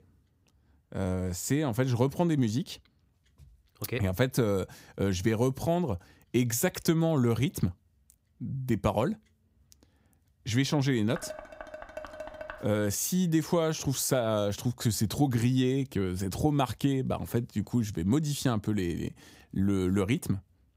c'est en fait je reprends des musiques okay. et en fait euh, euh, je vais reprendre exactement le rythme, des paroles, je vais changer les notes. Euh, si des fois je trouve ça, je trouve que c'est trop grillé, que c'est trop marqué, bah en fait du coup je vais modifier un peu les, les le, le rythme